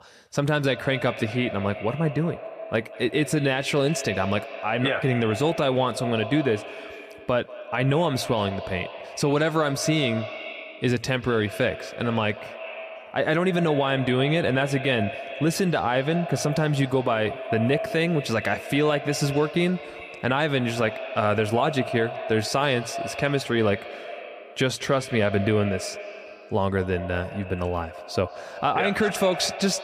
Sometimes I crank up the heat and I'm like, "What am I doing? Like, it, it's a natural instinct. I'm like, I'm not yeah. getting the result I want, so I'm going to do this. But I know I'm swelling the paint, so whatever I'm seeing is a temporary fix. And I'm like, I, I don't even know why I'm doing it. And that's again, listen to Ivan because sometimes you go by the Nick thing, which is like, I feel like this is working. And Ivan you're just like, uh, There's logic here. There's science. There's chemistry. Like just trust me i've been doing this longer than uh, you've been alive so uh, yeah, i encourage folks just